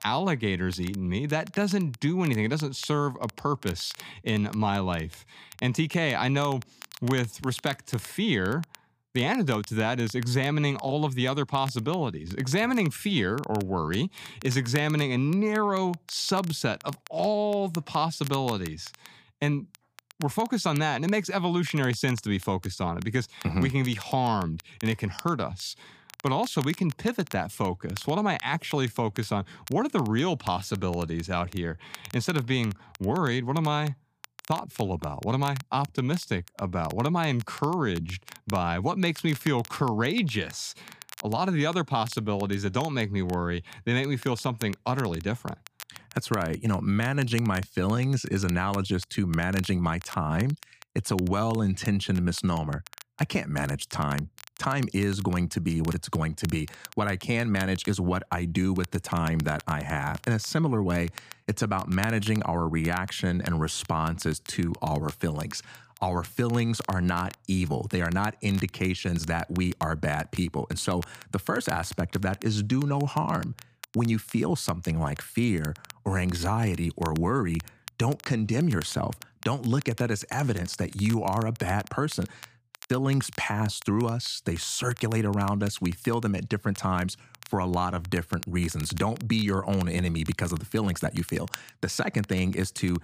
alligators eating me, that doesn't do anything. It doesn't serve a purpose in my life. And TK, I know with respect to fear, the antidote to that is examining all of the other possibilities. Examining fear or worry is examining a narrow subset of all the possibilities. And we're focused on that. And it makes evolutionary sense to be focused on it because mm-hmm. we can be harmed and it can hurt us. But also, we can pivot that focus. What am I actually focused on? What are the real possibilities out here? Instead of being worried, what am I? Thoughtful about? What am I optimistic about? What am I encouraged by? What makes me feel courageous? A lot of the other possibilities that don't make me worry, they make me feel something utterly different. That's right. You know, managing my feelings is analogous to managing my time. It's a well intentioned misnomer. I can't manage time. Time is going to be what it's going to be. What I can manage is what I do with the time that I have. In a similar way, it's about managing our reaction and responses to our feelings. Our feelings are not evil, they are not indications that we are bad people. And so, the first aspect of that is do no harm. When you feel something like fear or anxiety or worry, don't condemn yourself, don't look at that as evidence that you are a bad person. Feelings pass through us, they circulate around us. We feel them at different times for a lot of different reasons. Don't be your own enemy because of the feelings that you feel. The second thing is to